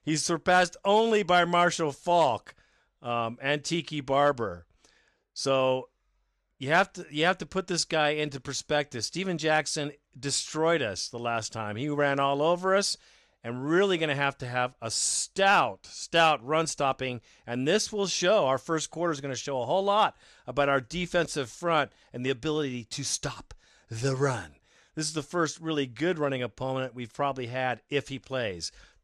He's surpassed only by Marshall Falk um Antiki Barber. So you have to you have to put this guy into perspective. Stephen Jackson destroyed us the last time. He ran all over us and really going to have to have a stout stout run stopping and this will show our first quarter is going to show a whole lot about our defensive front and the ability to stop the run. This is the first really good running opponent we've probably had if he plays.